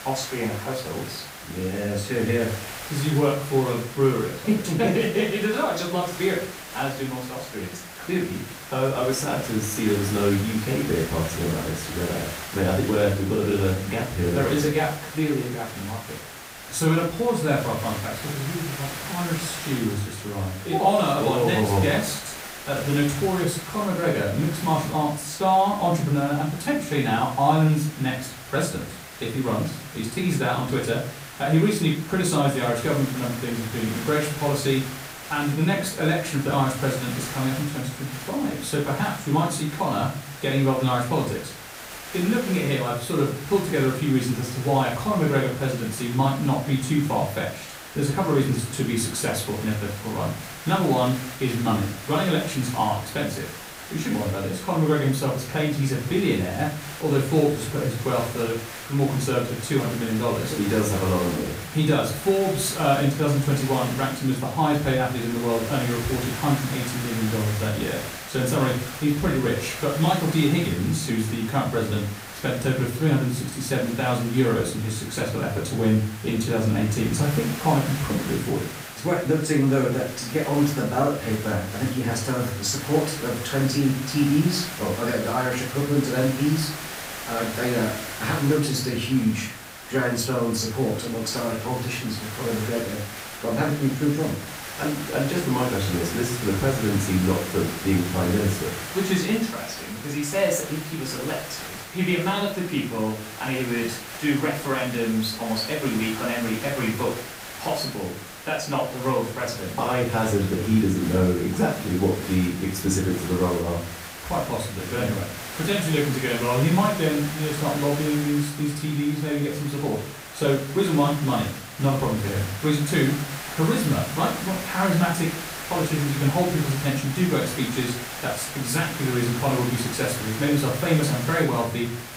austrian households. yes here here does he work for a brewery or something he doesn't he just loves beer as do most austrians clearly uh, i was sad to see there was no uk beer party on that list you read out i, mean, I think we're, we've got a bit of a gap here in there the is a gap clearly a gap in the market. So, we're going to pause there for our fun facts because a beautiful pot of Irish stew has just arrived in Ooh. honour of Ooh. our next guest, uh, the notorious Conor McGregor, mixed martial arts star, entrepreneur, and potentially now Ireland's next president if he runs. He's teased that on Twitter. Uh, he recently criticised the Irish government for a number of things, including immigration policy. And the next election for the Irish president is coming up in 2025. So, perhaps we might see Conor getting involved in Irish politics. In looking at him, I've sort of pulled together a few reasons as to why a Conor McGregor presidency might not be too far fetched. There's a couple of reasons to be successful in a political run. Number one is money. Running elections are expensive, but you shouldn't worry about this. Conor McGregor himself has claimed he's a billionaire, although Forbes has put his wealth at uh, a and more conservative, $200 million. But he does have a lot of money. He does. Forbes uh, in 2021 ranked him as the highest paid athlete in the world, earning a reported $180 million that year. So, in summary, he's pretty rich. But Michael D. Higgins, who's the current president, spent a total of €367,000 in his successful effort to win in 2018. So, I think Connor can probably afford it. It's worth noting, though, that to get onto the ballot paper, I think he has to have the support of 20 TDs, or the, the Irish equivalent of MPs. And I, I, uh, I haven't noticed a huge groundswell in support amongst Irish politicians for Conor McGregor, but I'm happy to be proved wrong. And, and just for my question here, so this is for the presidency, not for being prime minister? Which is interesting, because he says that if he was elected, he'd be a man of the people, and he would do referendums almost every week on every, every vote possible that's not the role of the president i hazard that he doesn't know exactly what the specifics of the role are quite possibly but anyway potentially looking to get involved he might then you know start lobbying these these tds maybe get some support so reason 1 money not a problem for him reason 2 charisma right you want charismatic politicians you can hold people's attention do great speeches that's exactly the reason connor would be successful he's made himself famous and very wealthy